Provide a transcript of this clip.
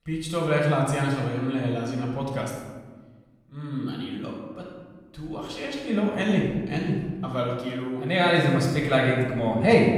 פיץ' טוב לאיך להציע לחברים להאזין לפודקאסט. אני לא בטוח שיש לי, לא, אין לי, אין לי. אבל כאילו... אני נראה לי זה מספיק להגיד כמו, היי,